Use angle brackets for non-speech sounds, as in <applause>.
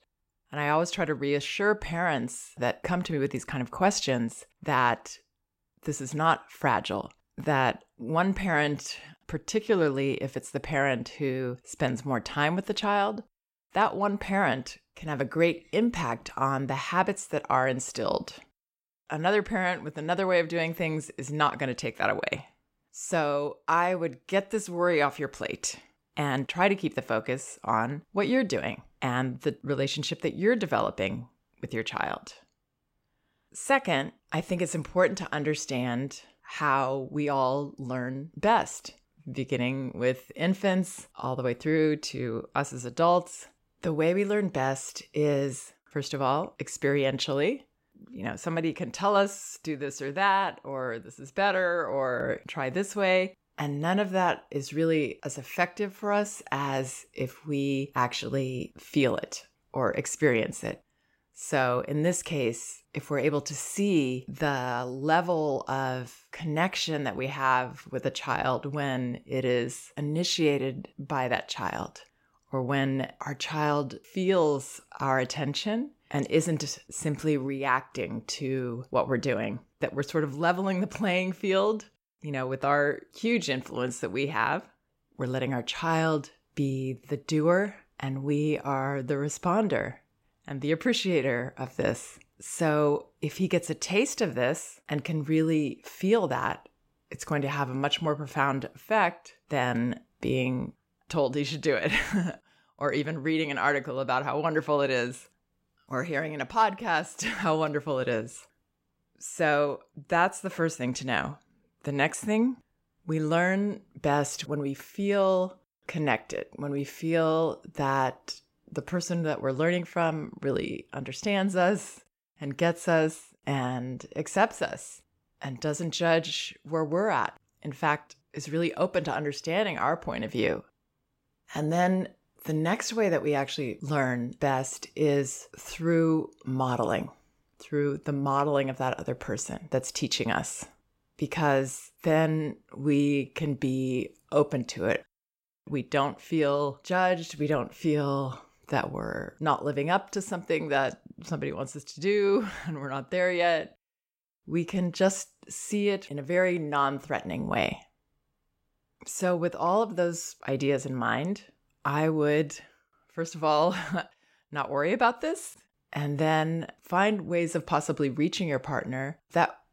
and i always try to reassure parents that come to me with these kind of questions that this is not fragile that one parent particularly if it's the parent who spends more time with the child that one parent can have a great impact on the habits that are instilled another parent with another way of doing things is not going to take that away so i would get this worry off your plate and try to keep the focus on what you're doing and the relationship that you're developing with your child. Second, I think it's important to understand how we all learn best, beginning with infants all the way through to us as adults. The way we learn best is, first of all, experientially. You know, somebody can tell us do this or that, or this is better, or try this way. And none of that is really as effective for us as if we actually feel it or experience it. So in this case, if we're able to see the level of connection that we have with a child when it is initiated by that child or when our child feels our attention and isn't simply reacting to what we're doing, that we're sort of leveling the playing field. You know, with our huge influence that we have, we're letting our child be the doer and we are the responder and the appreciator of this. So, if he gets a taste of this and can really feel that, it's going to have a much more profound effect than being told he should do it, <laughs> or even reading an article about how wonderful it is, or hearing in a podcast how wonderful it is. So, that's the first thing to know. The next thing we learn best when we feel connected, when we feel that the person that we're learning from really understands us and gets us and accepts us and doesn't judge where we're at. In fact, is really open to understanding our point of view. And then the next way that we actually learn best is through modeling, through the modeling of that other person that's teaching us. Because then we can be open to it. We don't feel judged. We don't feel that we're not living up to something that somebody wants us to do and we're not there yet. We can just see it in a very non threatening way. So, with all of those ideas in mind, I would first of all <laughs> not worry about this and then find ways of possibly reaching your partner that.